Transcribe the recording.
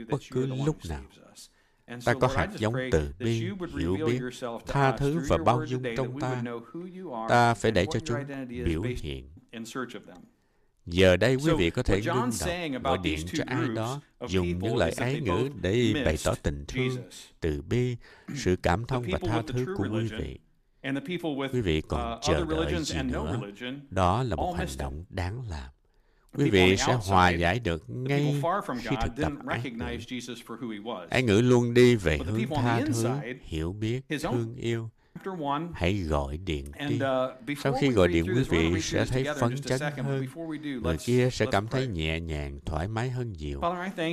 bất cứ lúc nào ta có hạt giống từ bi hiểu biết tha thứ và bao dung trong ta ta phải để cho chúng biểu hiện giờ đây quý vị có thể ngưng đọc gọi điện cho ai đó dùng những lời ái ngữ để bày tỏ tình thương từ bi sự cảm thông và tha thứ của quý vị quý vị còn chờ đợi gì nữa đó là một hành động đáng làm Quý vị sẽ hòa giải được ngay khi thực tập ái ngữ. Ái ngữ luôn đi về hướng tha thứ, hiểu biết, thương yêu. Hãy gọi điện đi, sau khi gọi điện quý vị sẽ thấy phấn chấn hơn, người kia sẽ cảm thấy nhẹ nhàng thoải mái hơn nhiều